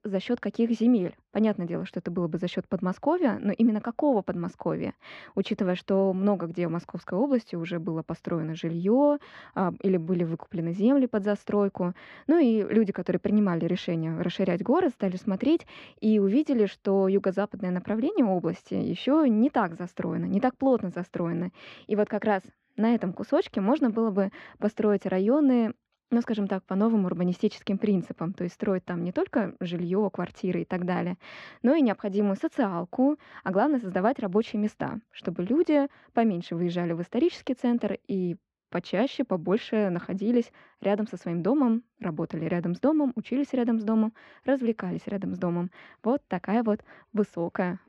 за счет каких земель? Понятное дело, что это было бы за счет Подмосковья, но именно какого Подмосковья, учитывая, что много где в Московской области уже было построено жилье или были выкуплены земли под застройку. Ну и люди, которые принимали решение расширять город, стали смотреть и увидели, что юго-западное направление области еще не так застроено, не так плотно застроено. И вот как раз на этом кусочке можно было бы построить районы ну, скажем так, по новым урбанистическим принципам, то есть строить там не только жилье, квартиры и так далее, но и необходимую социалку, а главное, создавать рабочие места, чтобы люди поменьше выезжали в исторический центр и... Почаще, побольше находились рядом со своим домом, работали рядом с домом, учились рядом с домом, развлекались рядом с домом. Вот такая вот высокая